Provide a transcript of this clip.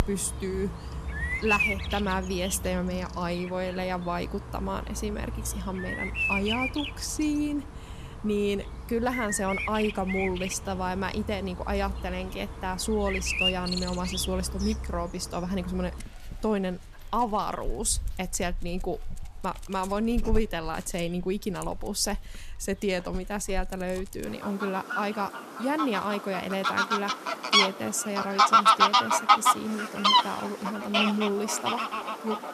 pystyy lähettämään viestejä meidän aivoille ja vaikuttamaan esimerkiksi ihan meidän ajatuksiin, niin kyllähän se on aika mullistavaa. Mä itse niinku ajattelenkin, että suolisto ja nimenomaan se mikrobisto on vähän niin kuin semmoinen toinen avaruus, että sieltä niinku Mä, mä, voin niin kuvitella, että se ei niinku ikinä lopu se, se, tieto, mitä sieltä löytyy, niin on kyllä aika jänniä aikoja, eletään kyllä tieteessä ja ravitsemustieteessäkin siihen, että onhan tämä ollut ihan tämmöinen mullistava